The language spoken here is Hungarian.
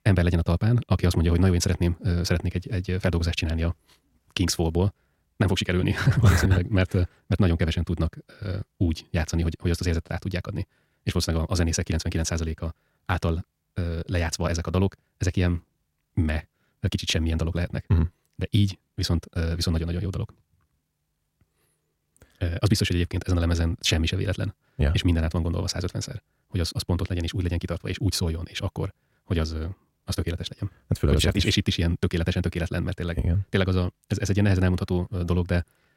ember legyen a talpán, aki azt mondja, hogy na jó, én szeretném szeretnék egy, egy feldolgozást csinálni a King's ból nem fog sikerülni, mert mert nagyon kevesen tudnak úgy játszani, hogy, hogy azt az érzetet át tudják adni. És valószínűleg a, a zenészek 99%-a által lejátszva ezek a dalok, ezek ilyen me, kicsit semmilyen dalok lehetnek. Uh-huh. De így viszont viszont nagyon-nagyon jó dalok. Az biztos, hogy egyébként ezen a lemezen semmi se véletlen. Yeah. És minden át van gondolva 150 szer, hogy az, az pont ott legyen, és úgy legyen kitartva, és úgy szóljon, és akkor, hogy az, az tökéletes legyen. Hát hogy az is, hát is. Is, és itt is ilyen tökéletesen, tökéletlen, mert tényleg, Igen. tényleg az a, ez, ez egy ilyen nehezen elmondható dolog, de